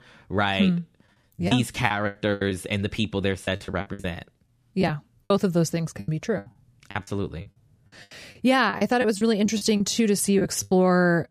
right, mm. yeah. these characters and the people they're said to represent. Yeah, both of those things can be true. Absolutely. Yeah, I thought it was really interesting too to see you explore